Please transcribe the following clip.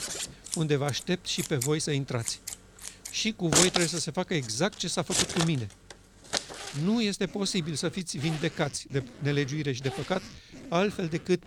unde vă aștept și pe voi să intrați. Și cu voi trebuie să se facă exact ce s-a făcut cu mine. Nu este posibil să fiți vindecați de nelegiuire și de păcat, altfel decât